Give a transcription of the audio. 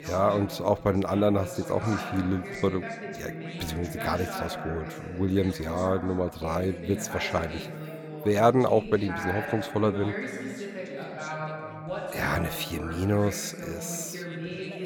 ja, und auch bei den anderen hast du jetzt auch nicht viele Produkte, ja, beziehungsweise gar nichts daraus geholt. Williams, ja, Nummer 3 wird es wahrscheinlich werden, auch wenn ich ein bisschen hoffnungsvoller bin. Ja, eine 4- ist